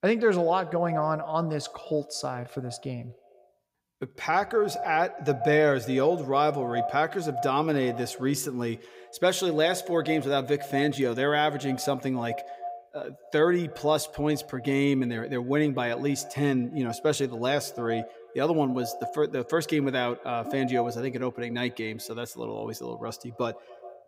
I think there's a lot going on on this Colts side for this game. The Packers at the Bears, the old rivalry. Packers have dominated this recently, especially last four games without Vic Fangio. They're averaging something like uh, thirty plus points per game, and they're they're winning by at least ten. You know, especially the last three. The other one was the, fir- the first game without uh, Fangio was I think an opening night game, so that's a little always a little rusty. But